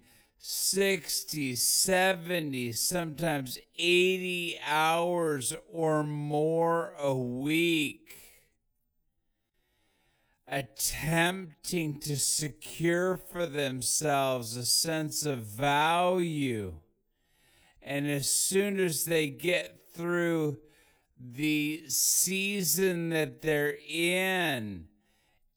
60 70 sometimes 80 hours or more a week Attempting to secure for themselves a sense of value. And as soon as they get through the season that they're in